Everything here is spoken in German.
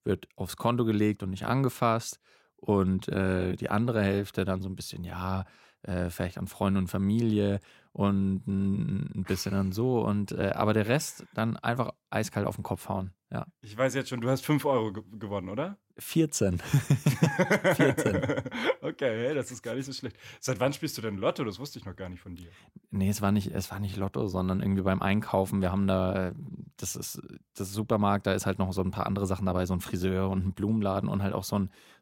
wird aufs Konto gelegt und nicht angefasst. Und äh, die andere Hälfte dann so ein bisschen, ja, äh, vielleicht an Freunde und Familie und ein bisschen an so und äh, aber der Rest dann einfach eiskalt auf den Kopf hauen. Ja. Ich weiß jetzt schon, du hast fünf Euro ge- gewonnen, oder? 14. 14. Okay, das ist gar nicht so schlecht. Seit wann spielst du denn Lotto? Das wusste ich noch gar nicht von dir. Nee, es war nicht, es war nicht Lotto, sondern irgendwie beim Einkaufen. Wir haben da, das ist das ist Supermarkt, da ist halt noch so ein paar andere Sachen dabei, so ein Friseur und ein Blumenladen und halt auch so ein,